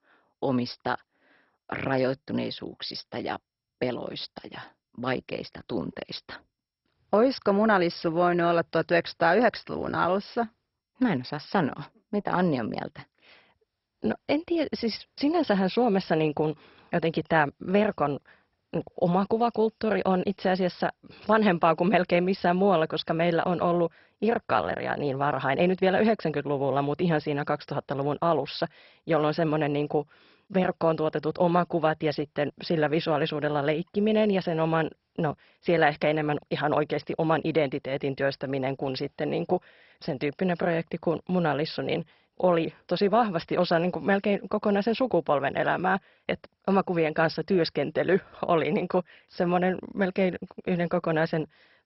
omista rajoittuneisuuksista ja peloista ja vaikeista tunteista. Oisko Munalissu voinut olla 1909 luvun alussa? Mä en osaa sanoa. Mitä Anni on mieltä? No en tiedä. Siis sinänsähän Suomessa niin kuin, Jotenkin tämä verkon omakuvakulttuuri on itse asiassa vanhempaa kuin melkein missään muualla, koska meillä on ollut irkalleria niin varhain. Ei nyt vielä 90-luvulla, mutta ihan siinä 2000-luvun alussa, jolloin semmoinen niin verkkoon tuotetut omakuvat ja sitten sillä visuaalisuudella leikkiminen ja sen oman, no siellä ehkä enemmän ihan oikeasti oman identiteetin työstäminen kuin sitten niin kuin sen tyyppinen projekti kuin Munalissu. Niin oli tosi vahvasti osa niin kuin melkein kokonaisen sukupolven elämää. Että omakuvien kanssa työskentely oli niin kuin semmoinen melkein yhden kokonaisen